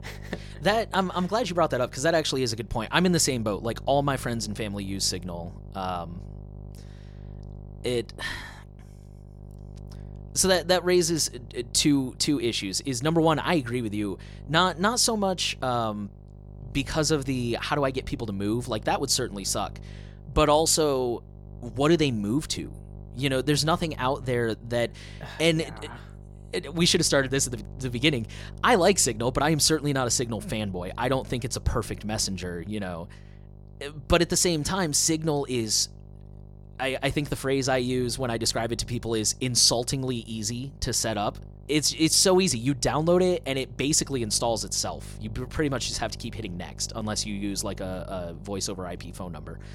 that I'm I'm glad you brought that up cuz that actually is a good point. I'm in the same boat. Like all my friends and family use Signal. Um it So that that raises two two issues. Is number one, I agree with you. Not not so much um because of the how do I get people to move? Like that would certainly suck. But also what do they move to? You know, there's nothing out there that and yeah. We should have started this at the, the beginning. I like Signal, but I am certainly not a Signal fanboy. I don't think it's a perfect messenger, you know. But at the same time, Signal is, I, I think the phrase I use when I describe it to people is insultingly easy to set up. It's its so easy. You download it and it basically installs itself. You pretty much just have to keep hitting next unless you use like a, a voice over IP phone number.